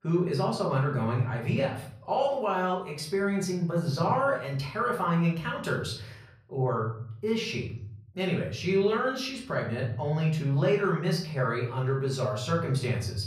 who is also undergoing IVF, all the while experiencing bizarre and terrifying encounters. Or is she? Anyway, she learns she's pregnant, only to later miscarry under bizarre circumstances.